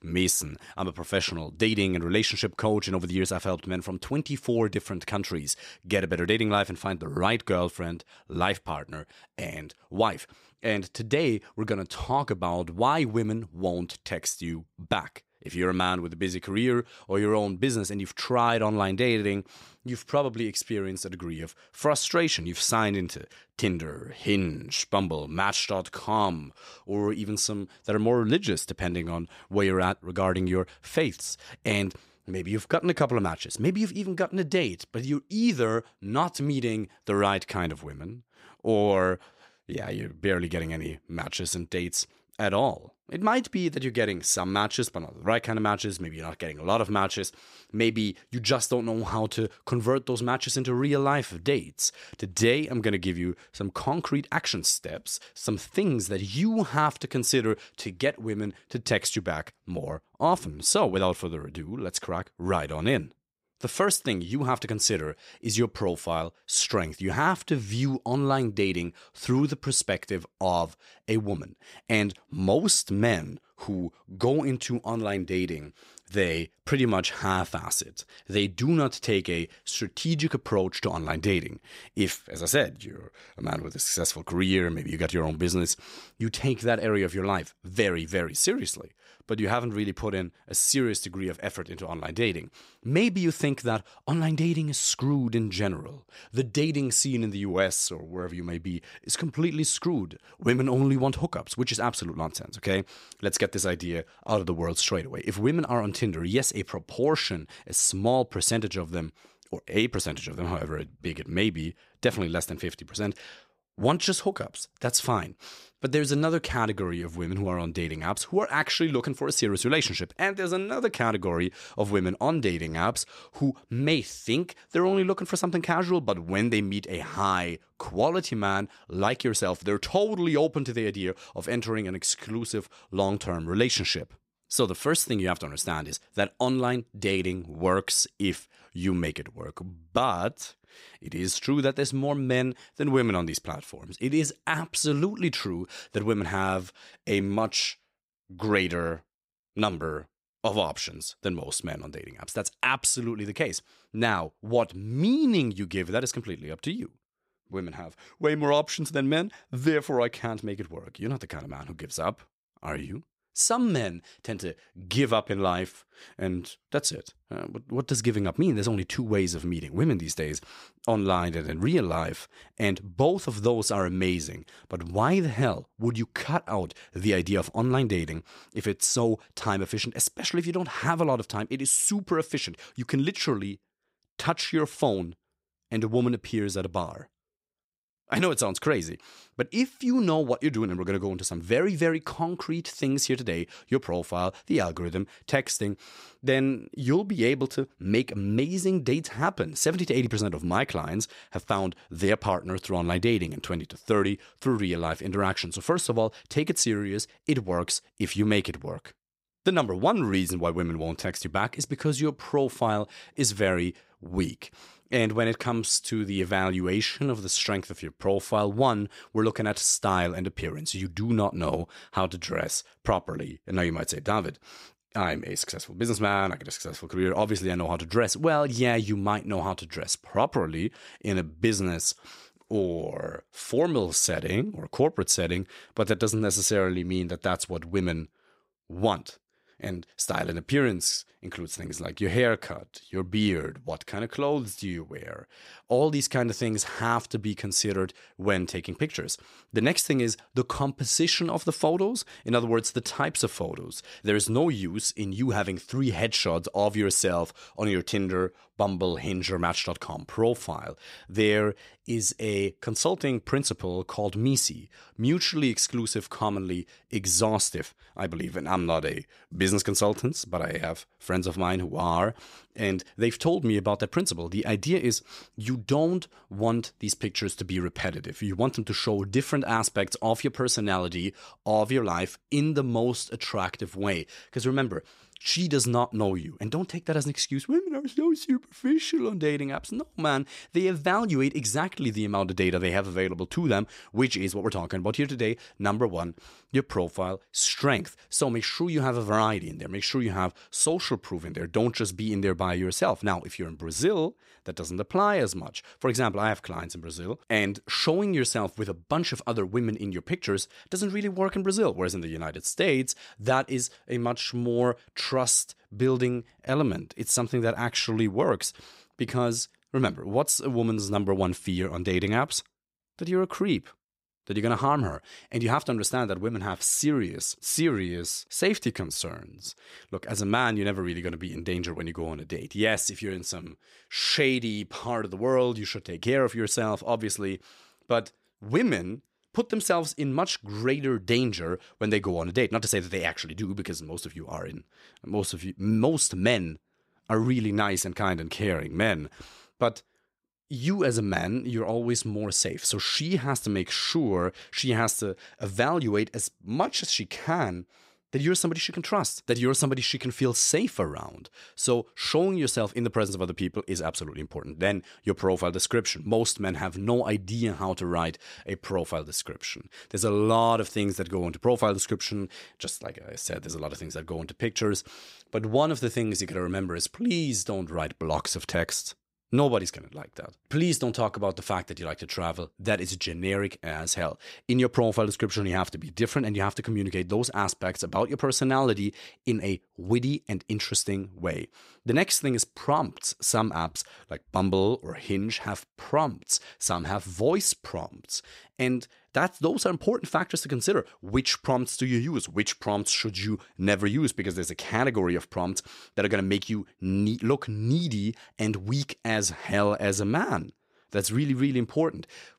Mason. I'm a professional dating and relationship coach, and over the years, I've helped men from 24 different countries get a better dating life and find the right girlfriend, life partner, and wife. And today, we're going to talk about why women won't text you back. If you're a man with a busy career or your own business and you've tried online dating, you've probably experienced a degree of frustration. You've signed into Tinder, Hinge, Bumble, Match.com, or even some that are more religious, depending on where you're at regarding your faiths. And maybe you've gotten a couple of matches. Maybe you've even gotten a date, but you're either not meeting the right kind of women, or yeah, you're barely getting any matches and dates. At all. It might be that you're getting some matches, but not the right kind of matches. Maybe you're not getting a lot of matches. Maybe you just don't know how to convert those matches into real life dates. Today, I'm going to give you some concrete action steps, some things that you have to consider to get women to text you back more often. So, without further ado, let's crack right on in. The first thing you have to consider is your profile strength. You have to view online dating through the perspective of a woman. And most men. Who go into online dating? They pretty much half-ass it. They do not take a strategic approach to online dating. If, as I said, you're a man with a successful career, maybe you got your own business, you take that area of your life very, very seriously. But you haven't really put in a serious degree of effort into online dating. Maybe you think that online dating is screwed in general. The dating scene in the U.S. or wherever you may be is completely screwed. Women only want hookups, which is absolute nonsense. Okay, let's get. This idea out of the world straight away. If women are on Tinder, yes, a proportion, a small percentage of them, or a percentage of them, however big it may be, definitely less than 50%. Want just hookups, that's fine. But there's another category of women who are on dating apps who are actually looking for a serious relationship. And there's another category of women on dating apps who may think they're only looking for something casual, but when they meet a high quality man like yourself, they're totally open to the idea of entering an exclusive long term relationship. So the first thing you have to understand is that online dating works if you make it work. But it is true that there's more men than women on these platforms. It is absolutely true that women have a much greater number of options than most men on dating apps. That's absolutely the case. Now, what meaning you give that is completely up to you. Women have way more options than men. Therefore, I can't make it work. You're not the kind of man who gives up, are you? Some men tend to give up in life, and that's it. Uh, but what does giving up mean? There's only two ways of meeting women these days online and in real life, and both of those are amazing. But why the hell would you cut out the idea of online dating if it's so time efficient, especially if you don't have a lot of time? It is super efficient. You can literally touch your phone, and a woman appears at a bar. I know it sounds crazy, but if you know what you're doing, and we're gonna go into some very, very concrete things here today, your profile, the algorithm, texting, then you'll be able to make amazing dates happen. Seventy to eighty percent of my clients have found their partner through online dating and twenty to thirty through real life interaction. So first of all, take it serious. It works if you make it work. The number one reason why women won't text you back is because your profile is very weak. And when it comes to the evaluation of the strength of your profile, one, we're looking at style and appearance. You do not know how to dress properly. And now you might say, David, I'm a successful businessman. I got a successful career. Obviously, I know how to dress. Well, yeah, you might know how to dress properly in a business or formal setting or corporate setting, but that doesn't necessarily mean that that's what women want and style and appearance includes things like your haircut, your beard, what kind of clothes do you wear. all these kind of things have to be considered when taking pictures. the next thing is the composition of the photos, in other words, the types of photos. there is no use in you having three headshots of yourself on your tinder, bumble, hinge, or match.com profile. there is a consulting principle called MISI, mutually exclusive, commonly exhaustive, i believe, and i'm not a business. Business consultants, but I have friends of mine who are, and they've told me about that principle. The idea is you don't want these pictures to be repetitive, you want them to show different aspects of your personality, of your life, in the most attractive way. Because remember, she does not know you. And don't take that as an excuse. Women are so superficial on dating apps. No, man. They evaluate exactly the amount of data they have available to them, which is what we're talking about here today. Number one, your profile strength. So make sure you have a variety in there. Make sure you have social proof in there. Don't just be in there by yourself. Now, if you're in Brazil, that doesn't apply as much. For example, I have clients in Brazil, and showing yourself with a bunch of other women in your pictures doesn't really work in Brazil. Whereas in the United States, that is a much more Trust building element. It's something that actually works because remember, what's a woman's number one fear on dating apps? That you're a creep, that you're going to harm her. And you have to understand that women have serious, serious safety concerns. Look, as a man, you're never really going to be in danger when you go on a date. Yes, if you're in some shady part of the world, you should take care of yourself, obviously. But women, put themselves in much greater danger when they go on a date not to say that they actually do because most of you are in most of you most men are really nice and kind and caring men but you as a man you're always more safe so she has to make sure she has to evaluate as much as she can that you're somebody she can trust, that you're somebody she can feel safe around. So showing yourself in the presence of other people is absolutely important. Then your profile description. Most men have no idea how to write a profile description. There's a lot of things that go into profile description. Just like I said, there's a lot of things that go into pictures. But one of the things you gotta remember is please don't write blocks of text. Nobody's going to like that. Please don't talk about the fact that you like to travel. That is generic as hell. In your profile description you have to be different and you have to communicate those aspects about your personality in a witty and interesting way. The next thing is prompts. Some apps like Bumble or Hinge have prompts. Some have voice prompts and that's, those are important factors to consider. Which prompts do you use? Which prompts should you never use? Because there's a category of prompts that are going to make you need, look needy and weak as hell as a man. That's really, really important.